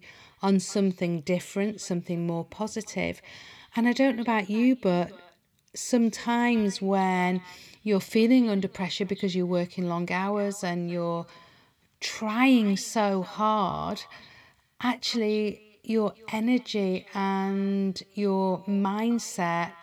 on something different, something more positive. and i don't know about you, but sometimes when you're feeling under pressure because you're working long hours and you're trying so hard, actually your energy and your mindset